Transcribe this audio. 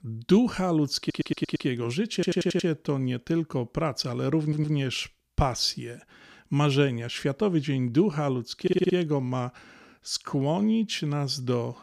Ducha Ludzkiego. Życie to nie tylko praca, ale również pasje. Marzenia. Światowy Dzień Ducha Ludzkiego ma skłonić nas do